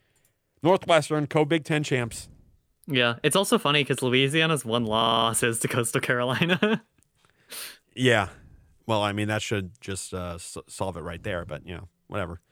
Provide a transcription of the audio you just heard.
northwestern co big 10 champs yeah it's also funny because louisiana's one losses to coastal carolina yeah well, I mean, that should just uh, s- solve it right there, but, you know, whatever.